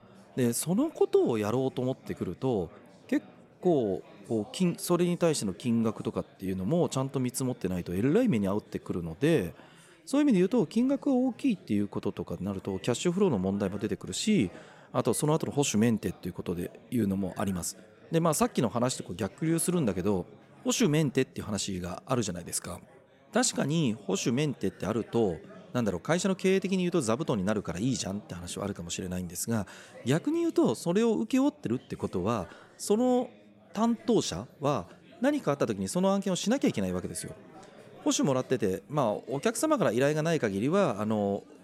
。で、そのことをやろうと思ってくると、結構こう、金、それに対しての金額とかっていうのもちゃんと見積もってないとえらい目に遭うってくるので、そういう意味で言うと、金額が大きいっていうこととかになると、キャッシュフローの問題も出てくるし、あとその後の保守メンテということで言うのもあります。で、まあさっきの話と逆流するんだけど、保守メンテっていう話があるじゃないですか。確かに保守メンテってあると、なんだろう、会社の経営的に言うと座布団になるからいいじゃんって話はあるかもしれないんですが、逆に言うとそれを受け負ってるってことは、その担当者は何かあった時にその案件をしなきゃいけないわけですよ。保守もらってて、まあ、お客様から依頼がない限りは、あの、